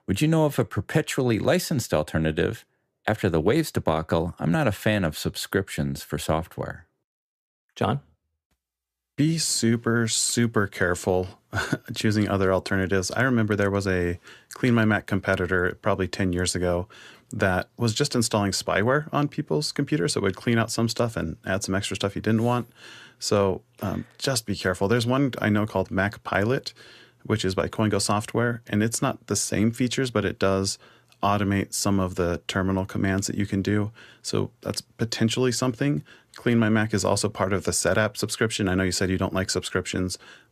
would you know of a perpetually licensed alternative after the waves debacle i'm not a fan of subscriptions for software john be super super careful choosing other alternatives i remember there was a clean my mac competitor probably 10 years ago that was just installing spyware on people's computers so it would clean out some stuff and add some extra stuff you didn't want so um, just be careful there's one i know called mac pilot which is by coingo software and it's not the same features but it does automate some of the terminal commands that you can do so that's potentially something Clean My Mac is also part of the SetApp subscription. I know you said you don't like subscriptions,